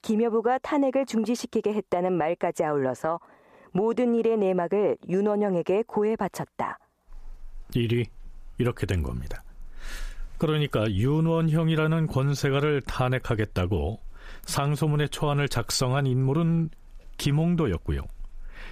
김여부가 탄핵을 중지시키게 했다는 말까지 아울러서 모든 일의 내막을 윤원형에게 고해 바쳤다. 일이 이렇게 된 겁니다. 그러니까 윤원형이라는 권세가를 탄핵하겠다고 상소문의 초안을 작성한 인물은 김홍도였고요.